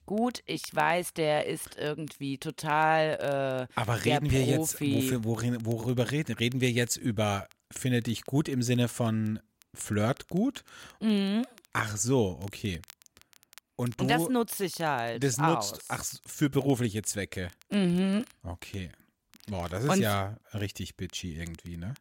gut. Ich weiß, der ist irgendwie total, äh, aber reden, der reden wir Profi. jetzt, worüber reden reden wir jetzt über finde dich gut im Sinne von flirt gut. Mhm. Ach so, okay. Und Bro, das nutze ich halt. Das nutzt, aus. ach, für berufliche Zwecke. Mhm. Okay. Boah, das ist Und, ja richtig bitchy irgendwie, ne?